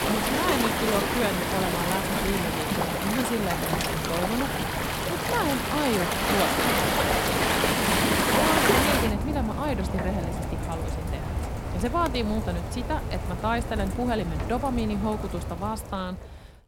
mutta mä en nyt kyllä ole kyennyt olemaan läsnä viime viikkoina ihan silleen, kun mä olisin toivonut mutta mä en aio ruoskia itteeni siitä, vaan mä mietin, että mitä mä aidosti rehellisesti haluaisin tehdä. Ja se vaatii muuta nyt sitä, että mä taistelen puhelimen dopamiinihoukutusta vastaan,